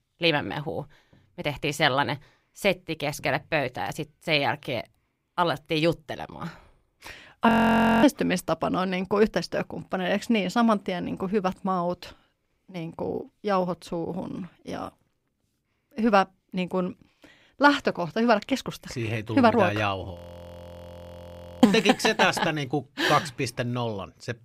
limemmehuu. Me tehtiin sellainen setti keskelle pöytää ja sitten sen jälkeen alettiin juttelemaan. Aika lähestymistapa noin niin kuin Eikö niin? Saman tien niin hyvät maut, niin kuin jauhot suuhun ja hyvä niin kuin lähtökohta, hyvä keskusta Siihen ei tullut hyvä mitään ruoka. jauhoa, Mutta se tästä niinku 2.0, se